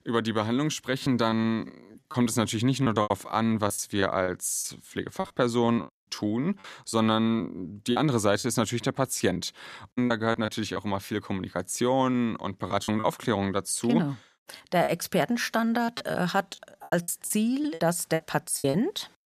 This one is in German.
über die Behandlung sprechen, dann kommt es natürlich nicht nur darauf an, was wir als Pflegefachpersonen tun, sondern die andere Seite ist natürlich der Patient. Und da gehört natürlich auch immer viel Kommunikation und Beratung und Aufklärung dazu. Genau. Der Expertenstandard äh, hat als Ziel, dass der Patient